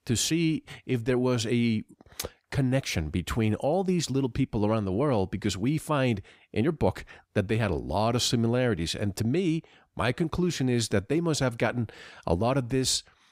to see if there was a. Connection between all these little people around the world because we find in your book that they had a lot of similarities. And to me, my conclusion is that they must have gotten a lot of this